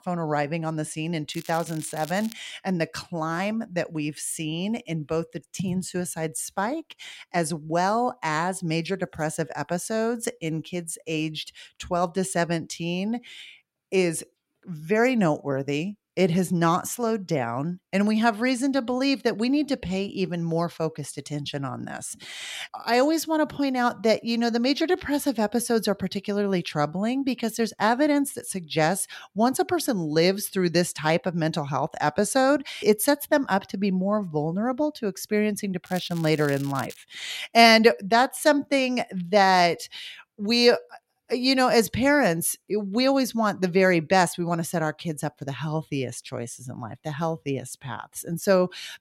arriving on the scene in 2007 and the climb that we've seen in both the teen suicide spike as well as major depressive episodes in kids aged 12 to 17 is very noteworthy it has not slowed down. And we have reason to believe that we need to pay even more focused attention on this. I always want to point out that, you know, the major depressive episodes are particularly troubling because there's evidence that suggests once a person lives through this type of mental health episode, it sets them up to be more vulnerable to experiencing depression later in life. And that's something that we. You know, as parents, we always want the very best. We want to set our kids up for the healthiest choices in life, the healthiest paths. And so